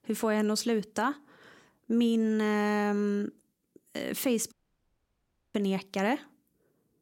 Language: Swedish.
Hur får jag henne att sluta? Min eh, Facebookvän klimatförnekare.